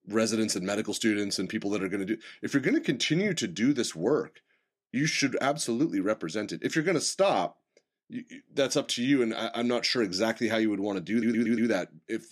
residents and medical students and people that are going to do, if you're going to continue to do this work, you should absolutely represent it. If you're going to stop, you, that's up to you, and I, I'm not sure exactly how you would want to do that. If